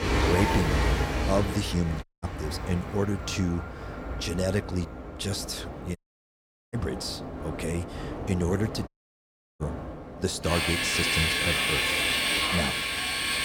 raping. Of the human captives, in order to genetically just, you hybrids, okay, in order to over the Stargate systems of Earth. Now,